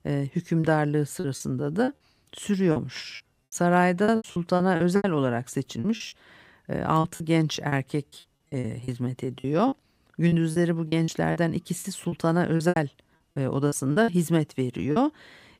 hükümdarlığı sırasında da sürüyormuş. Sarayda sultana özel olarak seçilmiş altı genç erkek hizmet ediyor. Gündüzleri bu gençlerden ikisi sultana özel odasında hizmet veriyor.